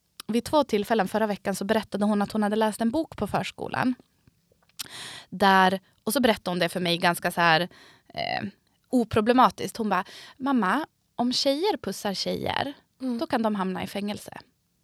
vid två tillfällen förra veckan så berättade hon att hon hade läst en bok på förskolan. Där, och så berättade hon det för mig ganska så här eh, oproblematiskt. Hon bara, mamma, om tjejer pussar tjejer, mm. då kan de hamna i fängelse.